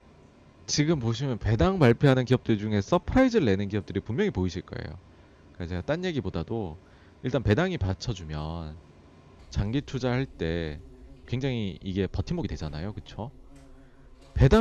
지금 보시면 배당 발표하는 기업들 중에 서프라이즈를 내는 기업들이 분명히 보이실 거예요 그러니 제가 딴 얘기보다도 일단 배당이 받쳐주면 장기 투자할 때 굉장히 이게 버팀목이 되잖아요 그쵸?